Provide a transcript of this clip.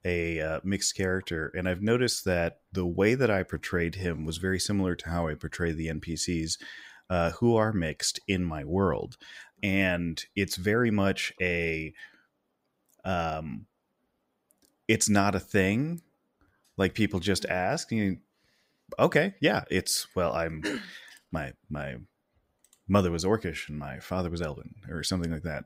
a uh, mixed character and i've noticed that the way that i portrayed him was very similar to how i portray the npcs uh, who are mixed in my world and it's very much a um, it's not a thing like people just ask you, okay yeah it's well i'm my my mother was orcish and my father was elven or something like that